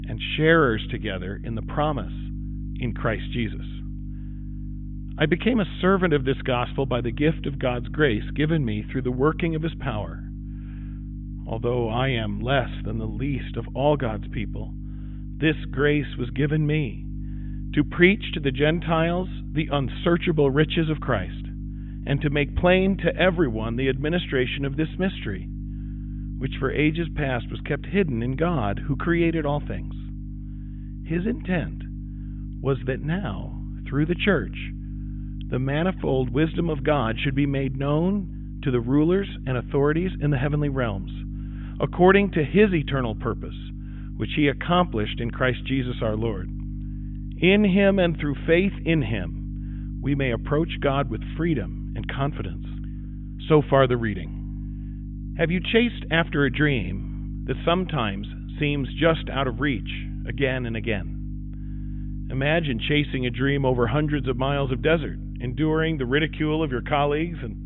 and sharers together in the promise in Christ Jesus. I became a servant of this gospel by the gift of God's grace given me through the working of his power. Although I am less than the least of all God's people, this grace was given me to preach to the Gentiles the unsearchable riches of Christ and to make plain to everyone the administration of this mystery, which for ages past was kept hidden in God who created all things. His intent was that now, through the church, the manifold wisdom of God should be made known to the rulers and authorities in the heavenly realms, according to his eternal purpose, which he accomplished in Christ Jesus our Lord. In him and through faith in him, we may approach God with freedom and confidence. So far, the reading. Have you chased after a dream that sometimes seems just out of reach again and again? Imagine chasing a dream over hundreds of miles of desert. Enduring the ridicule of your colleagues, and